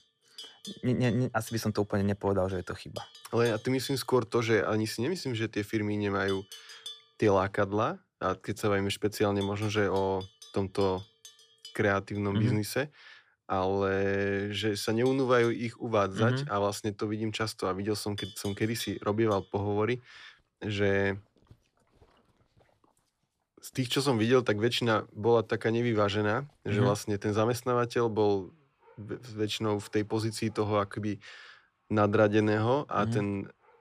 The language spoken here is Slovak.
ne, ne, asi by som to úplne nepovedal, že je to chyba. Ale ja ty myslím skôr to, že ani si nemyslím, že tie firmy nemajú tie lákadla a keď sa bavíme špeciálne možno, že o tomto kreatívnom mm-hmm. biznise ale že sa neunúvajú ich uvádzať mm-hmm. a vlastne to vidím často a videl som, keď som kedy si robieval pohovory, že z tých, čo som videl, tak väčšina bola taká nevyvážená, že mm-hmm. vlastne ten zamestnávateľ bol väčšinou v tej pozícii toho akoby nadradeného a mm-hmm. ten,